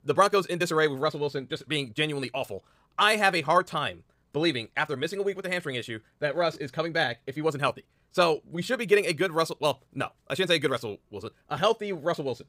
The Broncos in disarray with Russell Wilson just being genuinely awful. I have a hard time believing after missing a week with the hamstring issue that Russ is coming back if he wasn't healthy. So we should be getting a good Russell. Well, no, I shouldn't say a good Russell Wilson. A healthy Russell Wilson.